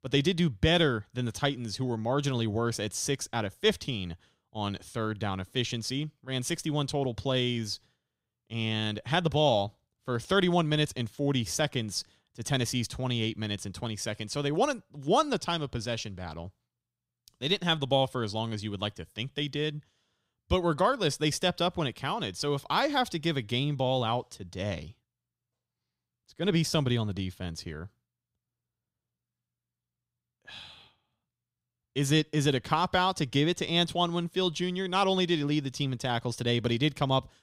but they did do better than the Titans, who were marginally worse at six out of 15 on third down efficiency. Ran 61 total plays and had the ball for 31 minutes and 40 seconds to Tennessee's 28 minutes and 20 seconds. So they won the time of possession battle. They didn't have the ball for as long as you would like to think they did, but regardless, they stepped up when it counted. So if I have to give a game ball out today, it's going to be somebody on the defense here. Is it is it a cop out to give it to Antoine Winfield Jr? Not only did he lead the team in tackles today, but he did come up